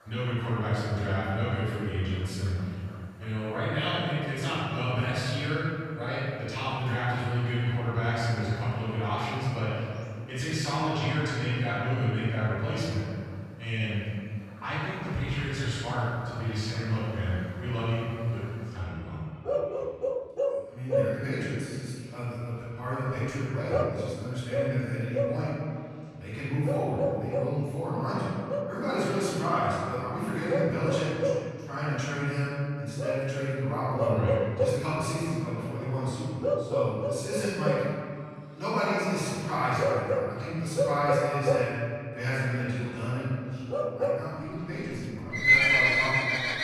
No good quarterbacks in the draft, no good free agents. And, you know, right now it, it, it's not the best year, right? The top of the draft is really good in quarterbacks and there's a couple of good options, but it's a solid year to make that move and make that replacement. And I think the Patriots are smart to be just saying, "Look, man, we love you, but it's time to move on." I mean, they're the Patriots. This is uh, the, the part of the Patriot way is just understanding that at any point they can move forward and they will move forward. Mind you, everybody's really surprised, but are we forgetting the Belichick was trying to trade him instead of trading Garoppolo right. just a couple seasons ago before they won the Super Bowl? So this isn't like nobody is surprised right now. I think the surprise is that there hasn't been a deal done and he might not be with the Patriots anymore. I think that's why we're talking